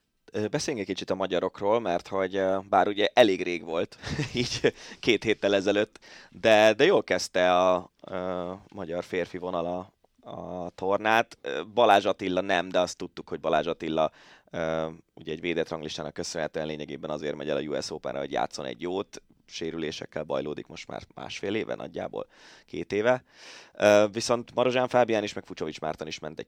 Beszéljünk egy kicsit a magyarokról, mert hogy bár ugye elég rég volt, így két héttel ezelőtt, de, de jól kezdte a, a, a, magyar férfi vonala a tornát. Balázs Attila nem, de azt tudtuk, hogy Balázs Attila a, a, ugye egy védett ranglistának köszönhetően lényegében azért megy el a US open hogy játszon egy jót sérülésekkel bajlódik most már másfél éve, nagyjából két éve. Viszont Marozsán Fábián is, meg Fucsovics Márton is ment